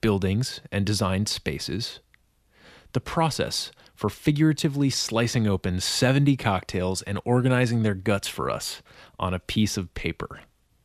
buildings, and designed spaces. The process for figuratively slicing open 70 cocktails and organizing their guts for us on a piece of paper.